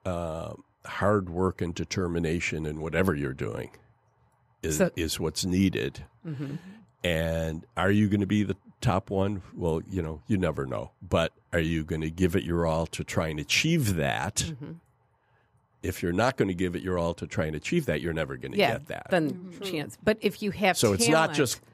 uh, hard work and determination in whatever you're doing is so, is what's needed. Mm-hmm. And are you going to be the top one? Well, you know, you never know. But are you going to give it your all to try and achieve that? Mm-hmm. If you're not going to give it your all to try and achieve that, you're never going to yeah, get that then mm-hmm. chance. But if you have, so talent. it's not just